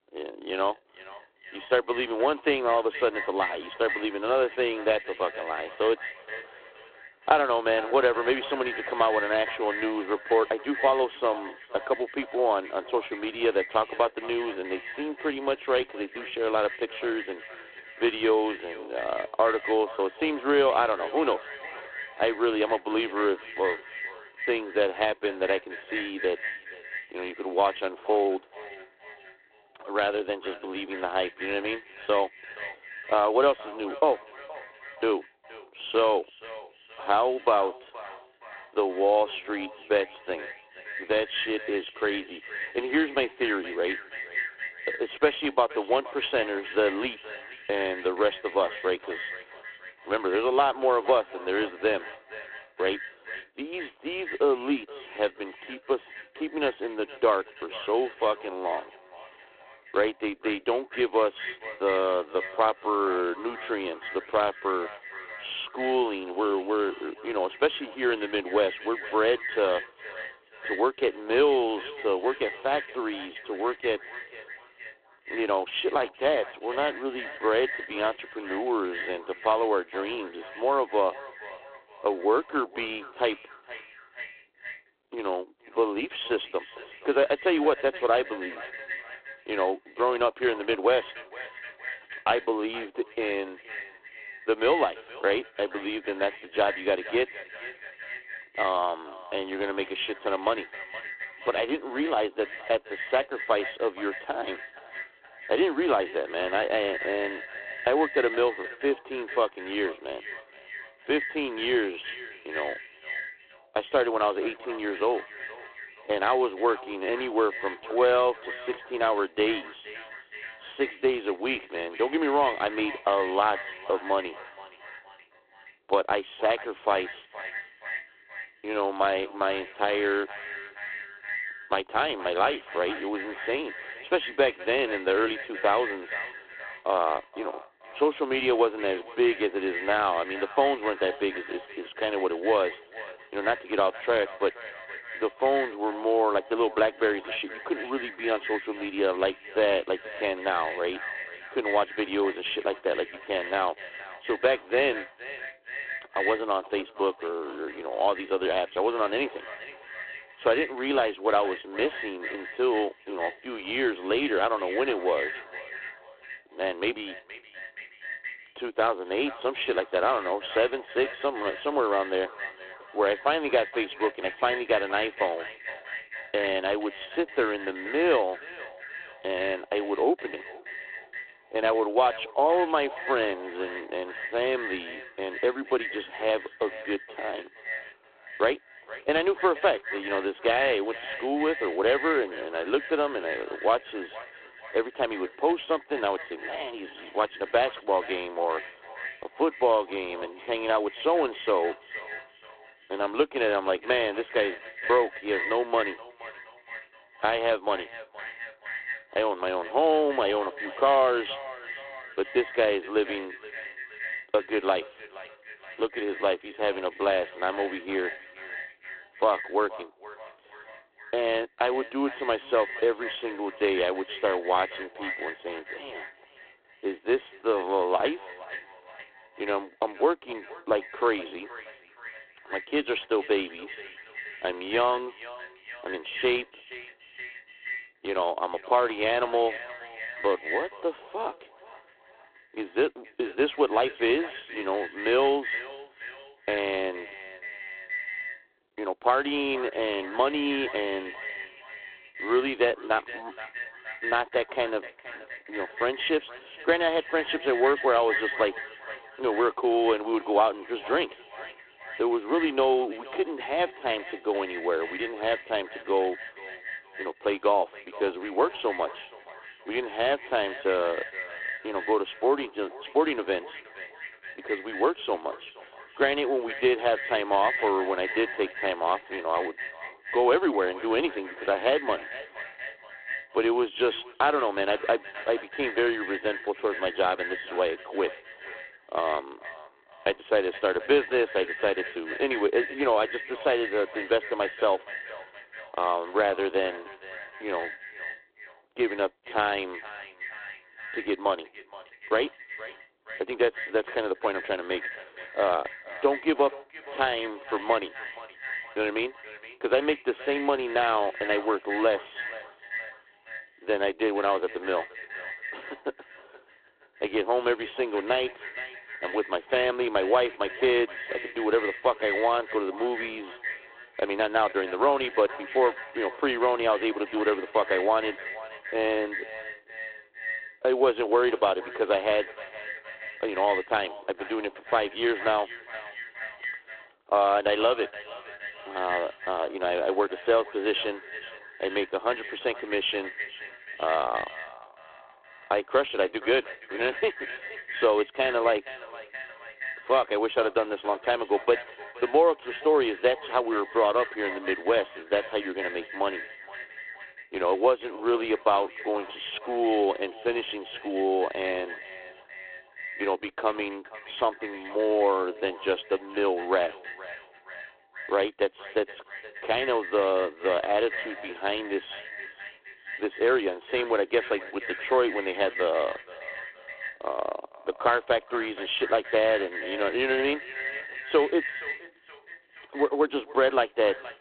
You know, you start believing one thing, all of a sudden it's a lie. You start believing another thing, that's a fucking lie. So it's I don't know, man. Whatever. Maybe someone needs to come out with an actual news report. I do follow some a couple people on on social media that talk about the news, and they seem pretty much right because they do share a lot of pictures and videos and uh, articles so it seems real i don't know who knows i really i'm a believer of, of things that happen that i can see that you know you can watch unfold rather than just believing the hype you know what i mean so uh, what else is new oh dude so how about the wall street bets thing that shit is crazy and here's my theory right especially about the one percenters the elite and the rest of us, right? Because remember, there's a lot more of us than there is them, right? These these elites have been keep us keeping us in the dark for so fucking long, right? They they don't give us the the proper nutrients, the proper schooling. We're we're you know, especially here in the Midwest, we're bred to to work at mills, to work at factories, to work at. You know, shit like that. We're not really bred to be entrepreneurs and to follow our dreams. It's more of a, a worker bee type, you know, belief system. Because I, I tell you what, that's what I believed. You know, growing up here in the Midwest, I believed in the mill life, right? I believed in that's the job you got to get um, and you're going to make a shit ton of money. But I didn't realize that at the sacrifice of your time, I didn't realize that, man. I, I and I worked at a mill for 15 fucking years, man. 15 years, you know. I started when I was 18 years old, and I was working anywhere from 12 to 16-hour days, 6 days a week, man. Don't get me wrong, I made a lot of money. But I sacrificed, you know, my my entire my time my life right it was insane especially back then in the early 2000s uh, you know social media wasn't as big as it is now i mean the phones weren't that big it's is, is, is kind of what it was you know not to get off track but the phones were more like the little blackberries and shit you couldn't really be on social media like that like you can now right couldn't watch videos and shit like that like you can now so back then i wasn't on facebook or, or you know all these other apps i wasn't on anything so i didn't realize what i was missing until you know a few years later i don't know when it was man maybe 2008 some shit like that i don't know 7 6 something like, somewhere around there where i finally got facebook and i finally got an iphone and i would sit there in the mill and i would open it and i would watch all of my friends and, and family and everybody just have a good time right and I knew for a fact that, you know, this guy I went to school with or whatever, and, and I looked at him and I would watch his, every time he would post something, I would say, man, he's, he's watching a basketball game or a football game and he's hanging out with so-and-so. And I'm looking at him I'm like, man, this guy's broke. He has no money. I have money. I own my own home. I own a few cars. But this guy is living a good life. Look at his life. He's having a blast. And I'm over here fuck working. And I would do it to myself every single day. I would start watching people and saying, "Damn. Is this the life? You know, I'm, I'm working like crazy. My kids are still babies. I'm young. I'm in shape. You know, I'm a party animal. But what the fuck? Is it is this what life is? You know, mills and you know, partying and money and really that not not that kind of you know friendships. Granted, I had friendships at work where I was just like, you know, we're cool and we would go out and just drink. There was really no we couldn't have time to go anywhere. We didn't have time to go, you know, play golf because we worked so much. We didn't have time to, you know, go to sporting to sporting events because we worked so much granted when we did have time off or when i did take time off you know i would go everywhere and do anything because i had money but it was just i don't know man i, I, I became very resentful towards my job and this is why i quit um, i decided to start a business i decided to anyway you know i just decided to, to invest in myself um, rather than you know giving up time to get money right i think that's that's kind of the point i'm trying to make uh, don't give up time for money. You know what I mean? Because I make the same money now and I work less than I did when I was at the mill. I get home every single night. I'm with my family, my wife, my kids. I could do whatever the fuck I want go to the movies. I mean, not now during the rony, but before, you know, pre roni I was able to do whatever the fuck I wanted. And I wasn't worried about it because I had you know all the time i've been doing it for five years now uh, and i love it uh, uh, you know I, I work a sales position i make a 100% commission Uh, i crush it i do good you know what I mean? so it's kind of like fuck i wish i'd have done this a long time ago but the moral to the story is that's how we were brought up here in the midwest is that's how you're going to make money you know it wasn't really about going to school and finishing school and you know, becoming something more than just a mill rat. Right? That's that's kind of the the attitude behind this this area. And same with I guess like with Detroit when they had the uh the car factories and shit like that and you know you know what I mean? So it's we're, we're just bred like that